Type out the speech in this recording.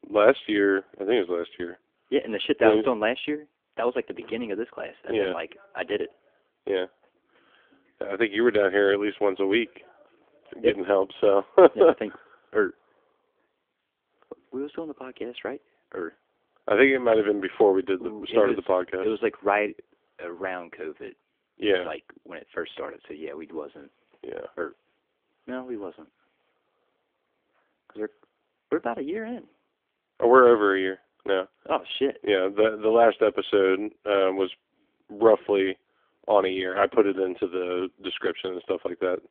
last year I think it was last year. Yeah, and the shit that when, I was doing last year, that was like the beginning of this class and yeah. then like I did it. Yeah. I think you were down here at least once a week it, getting help, so Yeah, I think or we were doing the podcast, right? Or I think it might have been before we did the started the podcast. It was like right around COVID. Yeah. Like when it first started. So yeah, we wasn't. Yeah. Or, No, we wasn't. We're, we're about a year in. Oh, we're over a year now. Oh shit. Yeah the the last episode uh, was roughly on a year. I put it into the description and stuff like that.